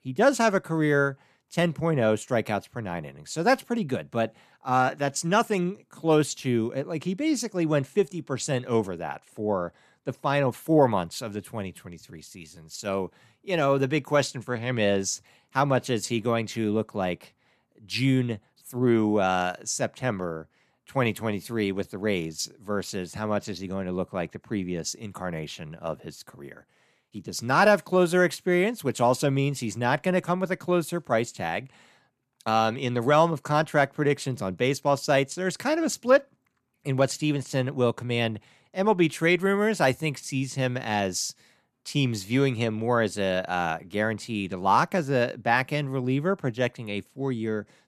He does have a career 10.0 strikeouts per nine innings. So that's pretty good. But uh, that's nothing close to, like, he basically went 50% over that for the final four months of the 2023 season. So, you know, the big question for him is how much is he going to look like June through uh, September 2023 with the Rays versus how much is he going to look like the previous incarnation of his career? He does not have closer experience, which also means he's not going to come with a closer price tag. Um, in the realm of contract predictions on baseball sites, there's kind of a split in what Stevenson will command. MLB Trade Rumors, I think, sees him as teams viewing him more as a uh, guaranteed lock, as a back end reliever, projecting a four year,